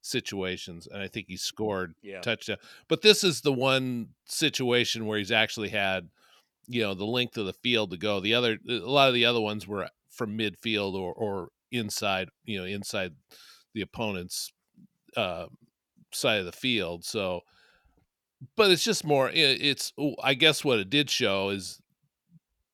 situations and I think he scored yeah. touchdown. But this is the one situation where he's actually had, you know, the length of the field to go. The other a lot of the other ones were from midfield or, or inside, you know, inside the opponent's, uh, side of the field. So, but it's just more, it's, I guess what it did show is